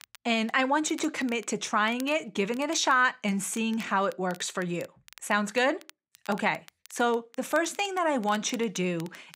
And I want you to commit to trying it, giving it a shot, and seeing how it works for you. Sounds good? Okay. So, the first thing that I want you to do